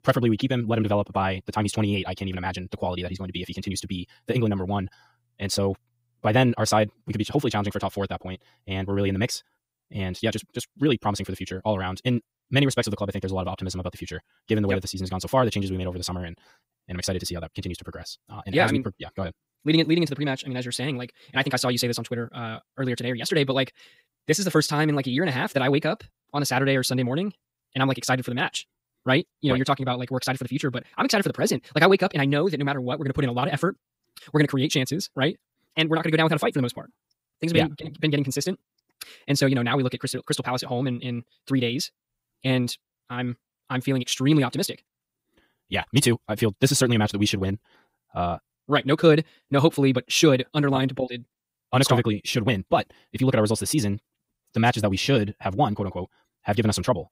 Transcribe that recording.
preferably, we keep him, let him develop by the time he's 28. I can't even imagine the quality that he's going to be if he continues to be the England number one. And so by then, our side, we could be hopefully challenging for top four at that point. And we're really in the mix, and yeah, just just really promising for the future all around in many respects of the club. I think there's a lot of optimism about the future, given the way yep. that the season has gone so far, the changes we made over the summer, and and I'm excited to see how that continues to progress. Uh, and yeah, as I mean, we pro- yeah, go ahead. Leading it in, leading into the pre match, I mean, as you're saying, like, and I think I saw you say this on Twitter uh, earlier today or yesterday, but like. This is the first time in like a year and a half that I wake up on a Saturday or Sunday morning and I'm like excited for the match. Right? You know, right. you're talking about like we're excited for the future, but I'm excited for the present. Like I wake up and I know that no matter what, we're going to put in a lot of effort. We're going to create chances, right? And we're not going to go down without a fight for the most part. Things have been yeah. getting, been getting consistent. And so, you know, now we look at Crystal, Crystal Palace at home and in 3 days and I'm I'm feeling extremely optimistic. Yeah, me too. I feel this is certainly a match that we should win. Uh right, no could, no hopefully, but should underlined uh, bolded unequivocally star. should win. But if you look at our results this season, the matches that we should have won, quote unquote, have given us some trouble.